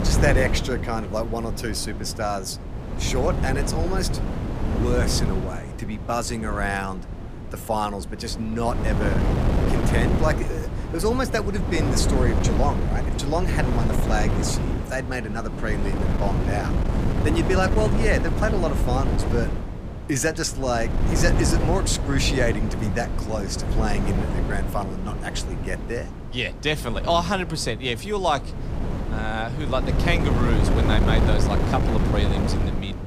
just that extra kind of like one or two superstars short. and it's almost worse in a way to be buzzing around the finals, but just not ever, contend like it was almost that would have been the story of Geelong right if Geelong hadn't won the flag this year if they'd made another prelim and bombed out then you'd be like well yeah they've played a lot of finals but is that just like is that is it more excruciating to be that close to playing in a grand final and not actually get there yeah definitely oh 100% yeah if you're like uh who like the kangaroos when they made those like couple of prelims in the mid